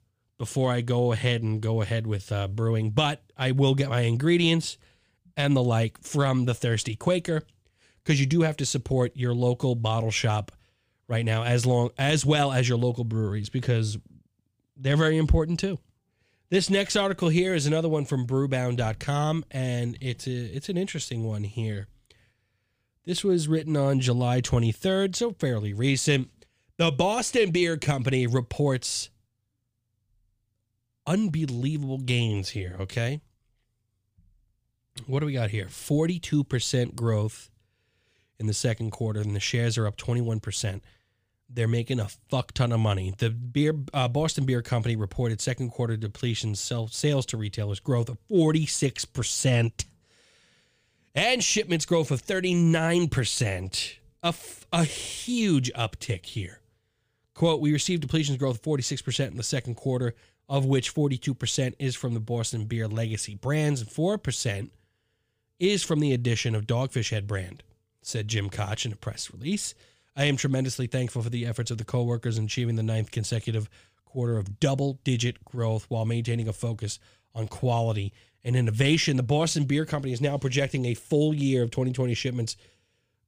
Before I go ahead and go ahead with uh, brewing, but I will get my ingredients and the like from the Thirsty Quaker because you do have to support your local bottle shop right now as long as well as your local breweries because they're very important too. This next article here is another one from Brewbound.com and it's a, it's an interesting one here. This was written on July 23rd, so fairly recent. The Boston Beer Company reports unbelievable gains here okay what do we got here 42 percent growth in the second quarter and the shares are up 21 percent they're making a fuck ton of money the beer uh, Boston beer company reported second quarter depletion sales to retailers growth of 46 percent and shipments growth of 39 percent a, f- a huge uptick here quote we received depletions growth of 46 percent in the second quarter. Of which 42% is from the Boston Beer Legacy brands and 4% is from the addition of Dogfish Head brand, said Jim Koch in a press release. I am tremendously thankful for the efforts of the co workers in achieving the ninth consecutive quarter of double digit growth while maintaining a focus on quality and innovation. The Boston Beer Company is now projecting a full year of 2020 shipments